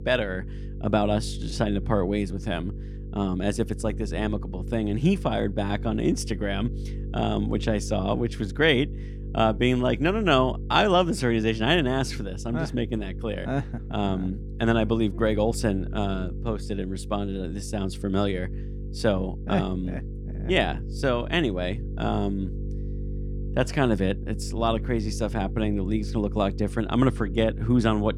better about us deciding to part ways with him, um, as if it's like this amicable thing. And he fired back on Instagram, um, which I saw, which was great. Uh, being like, no, no, no, I love this organization. I didn't ask for this. I'm just making that clear. Um, and then I believe Greg Olson uh, posted and responded, uh, This sounds familiar. So, um, yeah. So, anyway, um, that's kind of it. It's a lot of crazy stuff happening. The league's going to look a lot different. I'm going to forget who's on what